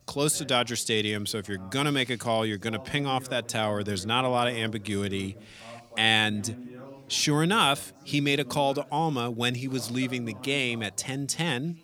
close to Dodger Stadium, so if you're going to make a call, you're going to ping off that tower. There's not a lot of ambiguity. And sure enough, he made a call to Alma when he was leaving the game at